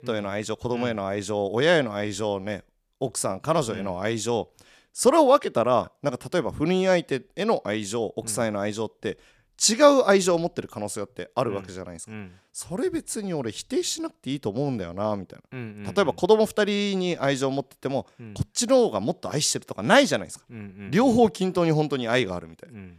トへの愛情子どもへの愛情親への愛情ね奥さん彼女への愛情それを分けたらなんか例えば不倫相手への愛情奥さんへの愛情って違う愛情を持ってる可能性ってあるわけじゃないですかそれ別に俺否定しなくていいと思うんだよなみたいな例えば子ども2人に愛情を持っててもこっちの方がもっと愛してるとかないじゃないですか両方均等に本当に愛があるみたいな